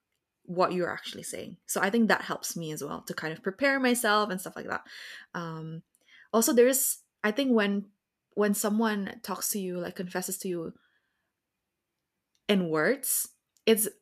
what you're actually saying so I think that helps me as well to kind of prepare myself and stuff like that um also there is I think when when someone talks to you like confesses to you in words, it's